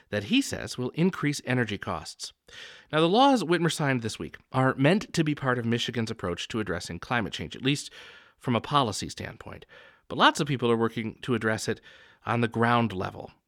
that he says will increase energy costs. Now, the laws Whitmer signed this week are meant to be part of Michigan's approach to addressing climate change, at least from a policy standpoint. But lots of people are working to address it on the ground level.